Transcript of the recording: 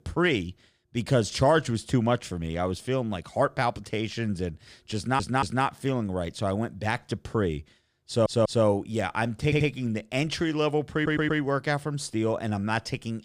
pre because charge was too much for me. I was feeling like heart palpitations and just not feeling right. So I went back to pre. So yeah, I'm taking the entry level pre workout from steel and I'm not taking